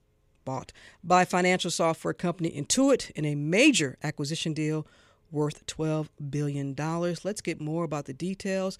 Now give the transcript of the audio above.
bought by financial software company Intuit in a major acquisition deal worth $12 billion. Let's get more about the details,